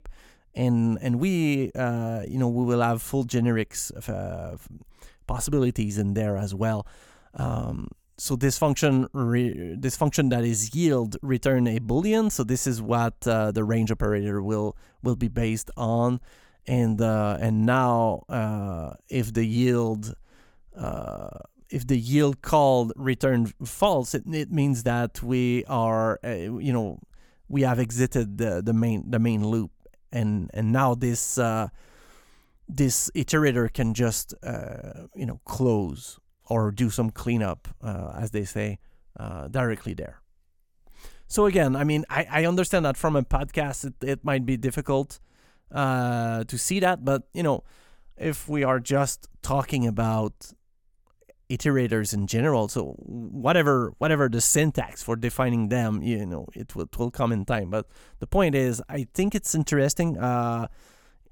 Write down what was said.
and and we, uh, you know, we will have full generics of uh, possibilities in there as well. Um, so this function, re, this function that is yield, return a boolean. So this is what uh, the range operator will will be based on, and uh, and now uh, if the yield uh, if the yield called return false, it, it means that we are uh, you know we have exited the, the main the main loop, and, and now this uh, this iterator can just uh, you know close. Or do some cleanup, uh, as they say, uh, directly there. So again, I mean, I, I understand that from a podcast, it, it might be difficult uh, to see that. But you know, if we are just talking about iterators in general, so whatever, whatever the syntax for defining them, you know, it will, it will come in time. But the point is, I think it's interesting.